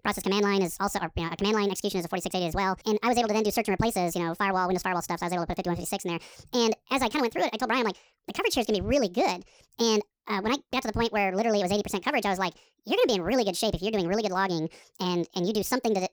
Process command line is also, or you know, a command line execution is a 4688 as well." And I was able to then do search and replaces, you know, firewall, Windows firewall stuff. So I was able to put a 5156 in there. And as I kind of went through it, I told Brian, "I'm like, the coverage here is going to be really good." And uh, when I got to the point where literally it was 80% coverage, I was like. You're going to be in really good shape if you're doing really good logging, and and you do something to,